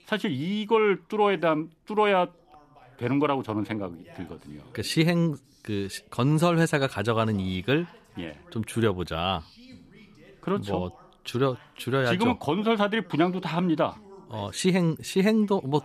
사실 이걸 뚫어야, 된, 뚫어야 되는 거라고 저는 생각이 들거든요 그 시행 그 건설 회사가 가져가는 이익을 예. 좀 줄여보자. 그렇죠. 뭐 줄여 줄여야죠. 지금 건설사들이 분양도 다 합니다. 어 시행 시행도 뭐